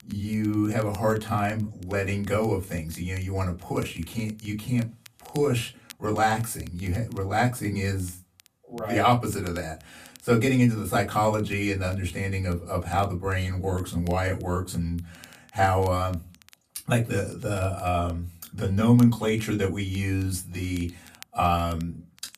you have a hard time letting go of things. You know, you want to push. You can't. You can't push. Relaxing. You ha- relaxing is right. the opposite of that. So, getting into the psychology and the understanding of of how the brain works and why it works, and how uh, like the the um, the nomenclature that we use, the um,